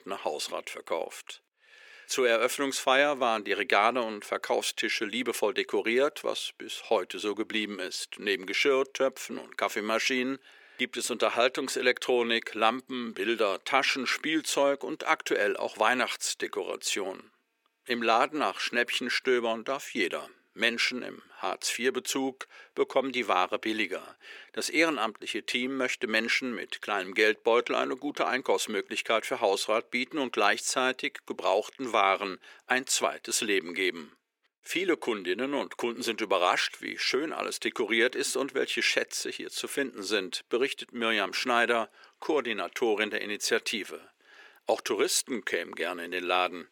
Hausrat verkauft. Zur Eröffnungsfeier waren die Regale und Verkaufstische liebevoll dekoriert, was bis heute so geblieben ist. Neben Geschirr, Töpfen und Kaffeemaschinen gibt es Unterhaltungselektronik, Lampen, Bilder, Taschen, Spielzeug und aktuell auch Weihnachtsdekoration. Im Laden nach Schnäppchen stöbern darf jeder. Menschen im Hartz-IV-Bezug bekommen die Ware billiger. Das ehrenamtliche Team möchte Menschen mit kleinem Geldbeutel eine gute Einkaufsmöglichkeit für Hausrat bieten und gleichzeitig gebrauchten Waren ein zweites Leben geben. Viele Kundinnen und Kunden sind überrascht, wie schön alles dekoriert ist und welche Schätze hier zu finden sind, berichtet Mirjam Schneider, Koordinatorin der Initiative. Auch Touristen kämen gerne in den Laden.